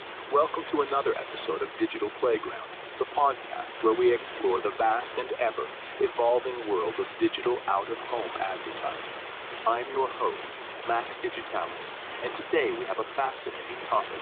Welcome to another episode of Digital Playground, the podcast where we explore the vast and ever evolving world of digital out of home advertising. I'm your host, Max Digitalis, and today we have a fascinating topic